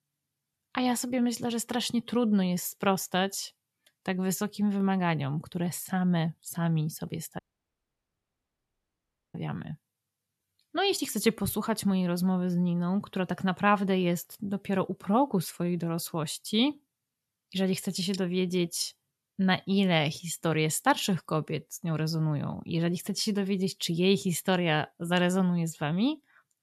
A ja sobie myślę, że strasznie trudno jest sprostać tak wysokim wymaganiom, które same sami sobie stawiamy. No i jeśli chcecie posłuchać mojej rozmowy z Niną, która tak naprawdę jest dopiero u progu swojej dorosłości, jeżeli chcecie się dowiedzieć, na ile historie starszych kobiet z nią rezonują, jeżeli chcecie się dowiedzieć, czy jej historia zarezonuje z Wami,